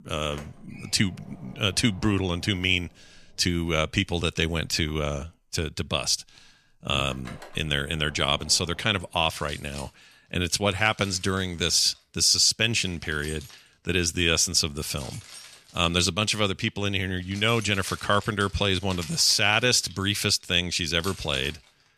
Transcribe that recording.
too uh, too brutal and too mean to uh, people that they went to uh, to to bust um in their in their job and so they're kind of off right now and it's what happens during this this suspension period that is the essence of the film um there's a bunch of other people in here you know jennifer carpenter plays one of the saddest briefest things she's ever played